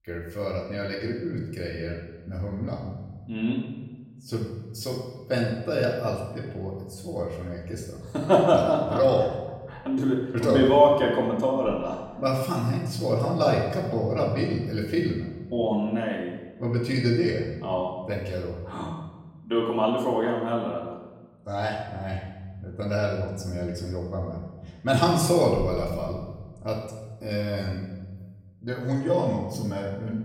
för att när jag lägger ut grejer med humlan mm. så, så väntar jag alltid på ett svar från Ekeström. Det här är bra. Du bevakar kommentarerna. Vad fan, han har inte svar. Han likar bara bild eller filmen. Åh nej. Vad betyder det? Ja. Tänker jag då. Du kommer aldrig fråga honom heller eller? Nej, nej. Utan det här är något som jag liksom jobbar med. Men han sa då i alla fall att eh, det, hon gör något som är